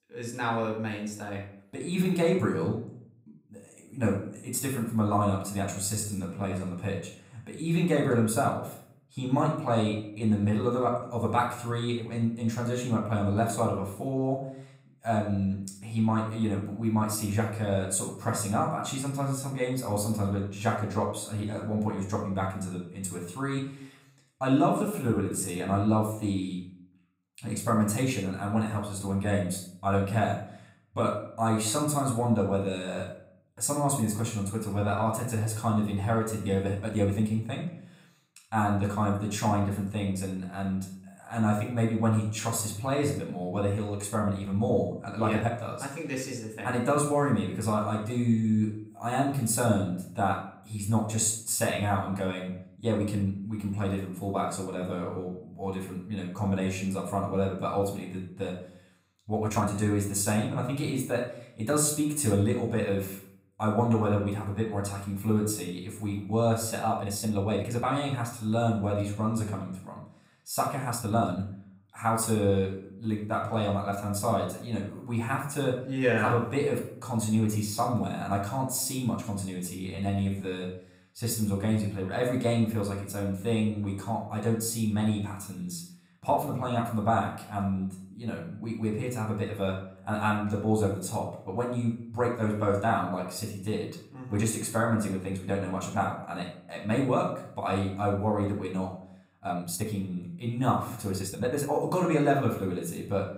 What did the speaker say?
is now a mainstay, but even Gabriel, you know, it's different from a lineup to the actual system that plays on the pitch. But even Gabriel himself, he might play in the middle of the of a back three in in transition. He might play on the left side of a four. Um, he might you know we might see Xhaka sort of pressing up actually sometimes in some games, or sometimes where Xhaka drops he, at one point he was dropping back into the into a three. I love the fluidity, and I love the experimentation and, and when it helps us to win games i don't care but i sometimes wonder whether someone asked me this question on twitter whether arteta has kind of inherited the over the overthinking thing and the kind of the trying different things and and and i think maybe when he trusts his players a bit more whether he'll experiment even more like yeah. a pep does i think this is the thing and it does worry me because i i do i am concerned that he's not just setting out and going yeah, we can we can play different fullbacks or whatever, or or different you know combinations up front or whatever. But ultimately, the the what we're trying to do is the same, and I think it is that it does speak to a little bit of. I wonder whether we'd have a bit more attacking fluency if we were set up in a similar way, because Aubameyang has to learn where these runs are coming from. Saka has to learn how to link that play on that left hand side. You know, we have to yeah. have a bit of continuity somewhere, and I can't see much continuity in any of the systems or games we play every game feels like its own thing we can't i don't see many patterns apart from the playing out from the back and you know we, we appear to have a bit of a and, and the balls over the top but when you break those both down like city did mm-hmm. we're just experimenting with things we don't know much about and it it may work but i, I worry that we're not um, sticking enough to a system there's got to be a level of fluidity but